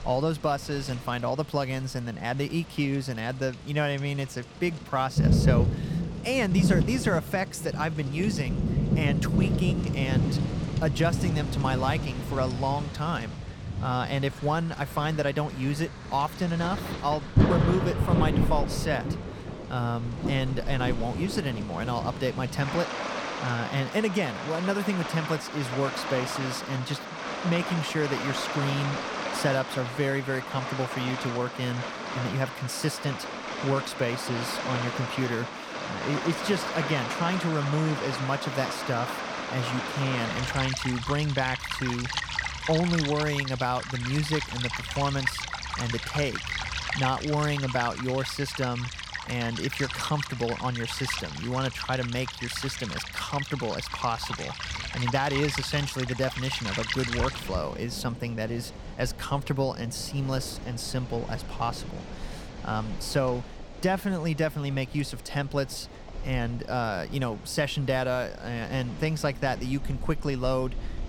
all those buses and find all the plugins and then add the eqs and add the you know what i mean it's a big process so and these are these are effects that i've been using and tweaking and adjusting them to my liking for a long time uh, and if one i find that i don't use it often enough i'll remove it from my default set um, and and i won't use it anymore and i'll update my template uh, and, and again, another thing with templates is workspaces and just making sure that your screen setups are very, very comfortable for you to work in and that you have consistent workspaces on your computer. Uh, it, it's just, again, trying to remove as much of that stuff as you can and trying to bring back to only worrying about the music and the performance and the take, not worrying about your system and if you're comfortable on your system you want to try to make your system as comfortable as possible i mean that is essentially the definition of a good workflow is something that is as comfortable and seamless and simple as possible um, so definitely definitely make use of templates and uh, you know session data and, and things like that that you can quickly load